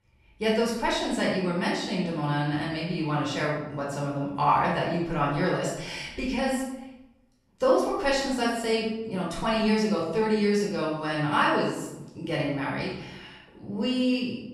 Yet those questions that you were mentioning, Demona, and, and maybe you want to share what some of them are that you put on your list, because those were questions that say, you know, twenty years ago, thirty years ago, when I was getting married, we